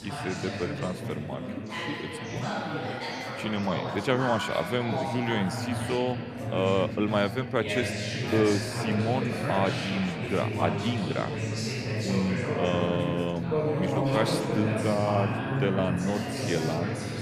de pe Transfer Market și îți spun cine mai e. Deci avem așa, avem Julio Enciso, Siso. îl mai avem pe acest Simon Adingra, Adingra un uh, mijlocaș stânga de la nord Zealand uh,